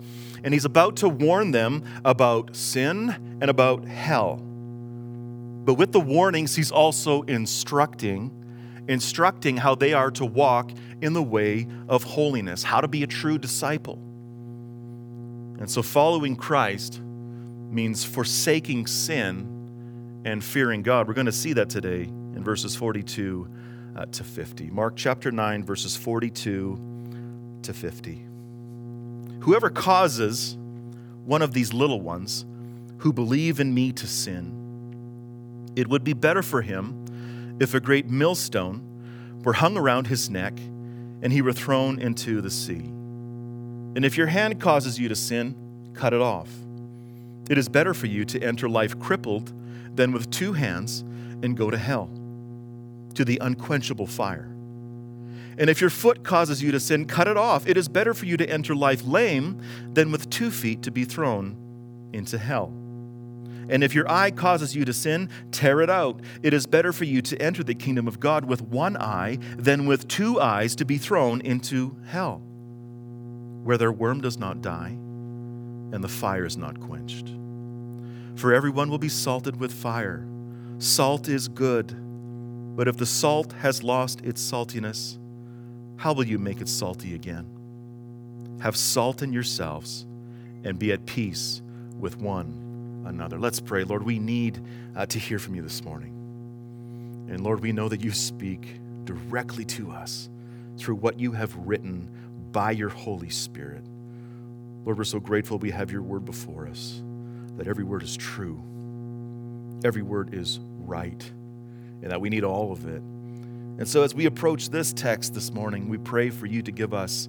and he's about to warn them about sin and about hell. But with the warnings, he's also instructing, instructing how they are to walk in the way of holiness, how to be a true disciple. And so, following Christ means forsaking sin and fearing God. We're going to see that today in verses 42 to 50. Mark chapter 9, verses 42 to 50. Whoever causes one of these little ones who believe in me to sin, it would be better for him if a great millstone were hung around his neck and he were thrown into the sea. And if your hand causes you to sin, cut it off. It is better for you to enter life crippled than with two hands and go to hell, to the unquenchable fire. And if your foot causes you to sin, cut it off. It is better for you to enter life lame than with two feet to be thrown into hell. And if your eye causes you to sin, tear it out. It is better for you to enter the kingdom of God with one eye than with two eyes to be thrown into hell. Where their worm does not die and the fire is not quenched. For everyone will be salted with fire. Salt is good, but if the salt has lost its saltiness, how will you make it salty again? Have salt in yourselves and be at peace with one another. Let's pray, Lord. We need to hear from you this morning. And Lord, we know that you speak directly to us. Through what you have written by your Holy Spirit. Lord, we're so grateful we have your word before us, that every word is true, every word is right, and that we need all of it. And so, as we approach this text this morning, we pray for you to give us